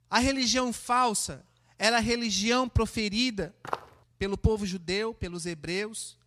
A religião falsa era a religião proferida pelo povo judeu, pelos hebreus,